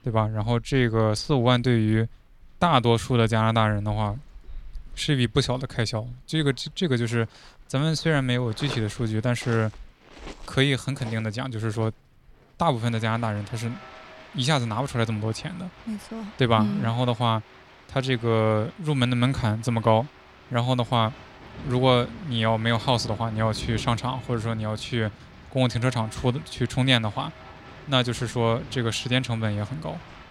对吧？然后这个四五万对于大多数的加拿大人的话，是一笔不小的开销，这个这这个就是咱们虽然没有具体的数据，但是可以很肯定的讲，就是说大部分的加拿大人他是一下子拿不出来这么多钱的，没错，对吧、嗯？然后的话，他这个入门的门槛这么高，然后的话，如果你要没有 house 的话，你要去商场或者说你要去公共停车场出去充电的话，那就是说这个时间成本也很高，嗯